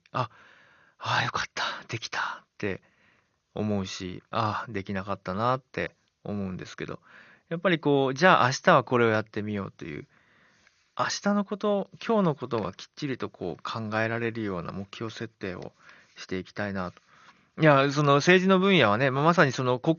ああよかったできたって思うしあできなかったなって思うんですけどやっぱりこうじゃあ明日はこれをやってみようという明日のこと今日のことがきっちりとこう考えられるような目標設定をしていきたいなと。いやその政治の分野はね、まあ、まさにその国